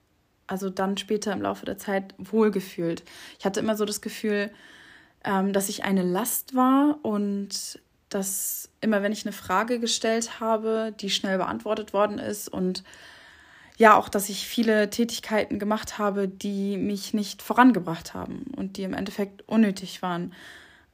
also dann später im Laufe der Zeit wohlgefühlt. Ich hatte immer so das Gefühl, dass ich eine Last war und dass immer, wenn ich eine Frage gestellt habe, die schnell beantwortet worden ist und ja, auch dass ich viele Tätigkeiten gemacht habe, die mich nicht vorangebracht haben und die im Endeffekt unnötig waren.